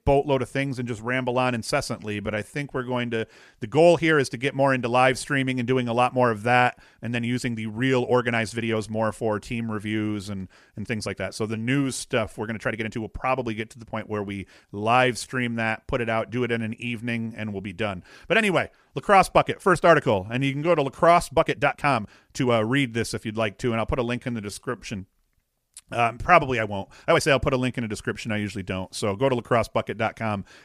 boatload of things and just ramble on incessantly. But I think we're going to the goal here is to get more into live streaming and doing a lot more of that, and then use. The real organized videos more for team reviews and, and things like that. So, the news stuff we're going to try to get into will probably get to the point where we live stream that, put it out, do it in an evening, and we'll be done. But anyway, Lacrosse Bucket, first article. And you can go to lacrossebucket.com to uh, read this if you'd like to. And I'll put a link in the description. Um, probably I won't. I always say I'll put a link in the description. I usually don't. So go to lacrossebucket.com